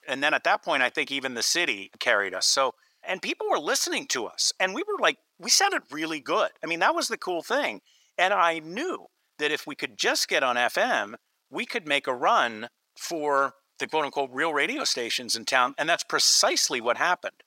and then at that point i think even the city carried us so and people were listening to us, and we were like, we sounded really good. I mean, that was the cool thing. And I knew that if we could just get on FM, we could make a run for the quote unquote real radio stations in town. And that's precisely what happened.